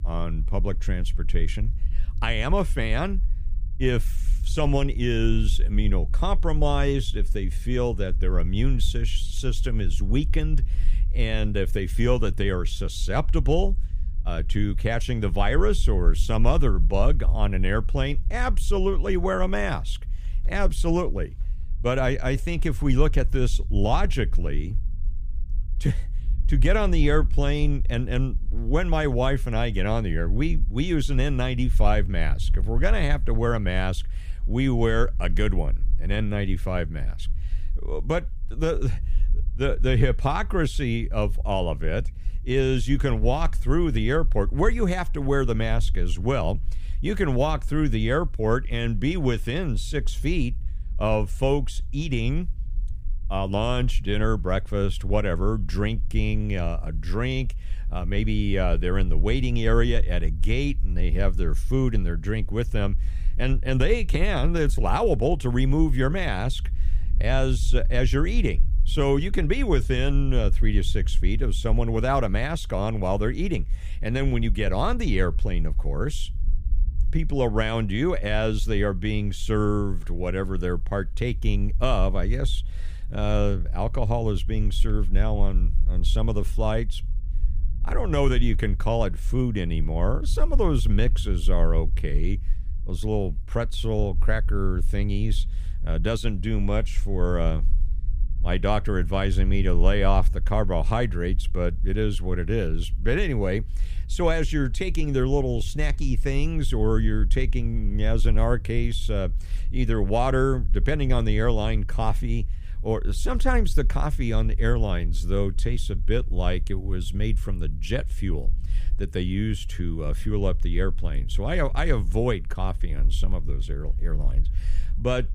on public transportation. I am a fan if someone is immunocompromised, if they feel that their immune system is weakened, and if they feel that they are susceptible uh, to catching the virus or some other bug on an airplane, absolutely wear a mask. Absolutely. But I, I think if we look at this logically, to, to get on the airplane, and, and when my wife and I get on the air, we, we use an N95 mask. If we're going to have to wear a mask, we wear a good one, an N95 mask. But the. the the, the hypocrisy of all of it is you can walk through the airport where you have to wear the mask as well. You can walk through the airport and be within six feet of folks eating a uh, lunch, dinner, breakfast, whatever, drinking uh, a drink. Uh, maybe uh, they're in the waiting area at a gate and they have their food and their drink with them. and, and they can. It's allowable to remove your mask as uh, as you're eating so you can be within uh, three to six feet of someone without a mask on while they're eating and then when you get on the airplane of course people around you as they are being served whatever they're partaking of i guess uh alcohol is being served now on on some of the flights i don't know that you can call it food anymore some of those mixes are okay those little pretzel cracker thingies. Uh, doesn't do much for uh, my doctor advising me to lay off the carbohydrates, but it is what it is. But anyway, so as you're taking their little snacky things, or you're taking, as in our case, uh, either water, depending on the airline, coffee or sometimes the coffee on the airlines though tastes a bit like it was made from the jet fuel that they use to uh, fuel up the airplane so I, I avoid coffee on some of those airlines but,